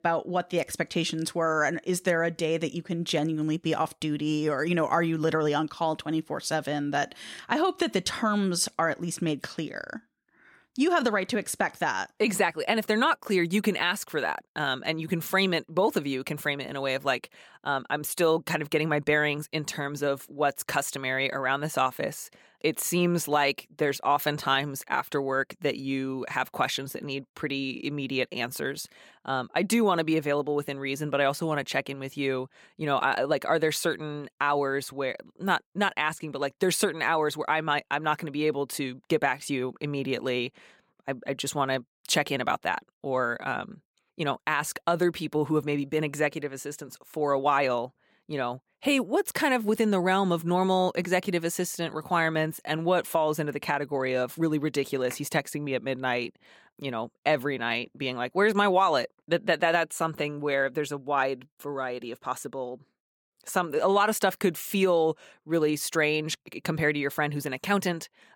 what the expectations were and is there a day that you can genuinely be off duty or you know are you literally on call 24-7 that i hope that the terms are at least made clear you have the right to expect that exactly and if they're not clear you can ask for that um, and you can frame it both of you can frame it in a way of like um, i'm still kind of getting my bearings in terms of what's customary around this office it seems like there's oftentimes after work that you have questions that need pretty immediate answers um, i do want to be available within reason but i also want to check in with you you know I, like are there certain hours where not not asking but like there's certain hours where i might i'm not going to be able to get back to you immediately i, I just want to check in about that or um, you know ask other people who have maybe been executive assistants for a while you know, hey, what's kind of within the realm of normal executive assistant requirements, and what falls into the category of really ridiculous? He's texting me at midnight, you know, every night, being like, "Where's my wallet?" That that, that that's something where there's a wide variety of possible. Some a lot of stuff could feel really strange compared to your friend who's an accountant,